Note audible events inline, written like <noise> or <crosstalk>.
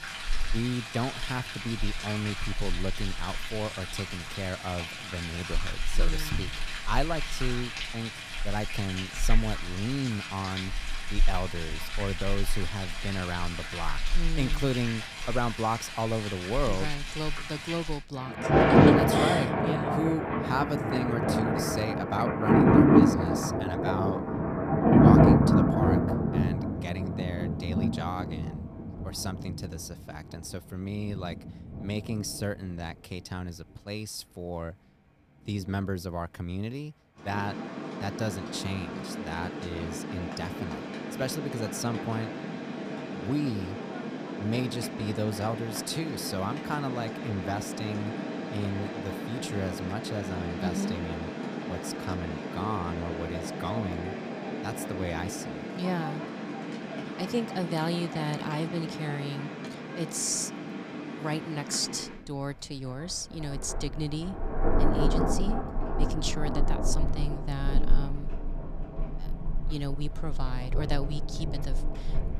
we don't have to be the only people looking out for or taking care of the neighborhood, so mm. to speak. I like to think that I can somewhat lean on the elders or those who have been around the block, mm. including around blocks all over the world. Right. Glo- the global block. <laughs> that's right. <laughs> yeah. Who have a thing or two to say about running their business mm. and about walking to the park and getting their daily jog in or something to this effect and so for me like making certain that k-town is a place for these members of our community that that doesn't change that is indefinite especially because at some point we may just be those elders too so i'm kind of like investing in the future as much as i'm investing mm-hmm. in what's come and gone or what is going that's the way i see it yeah I think a value that I've been carrying—it's right next door to yours. You know, it's dignity and agency, making sure that that's something that um, you know we provide or that we keep it. the.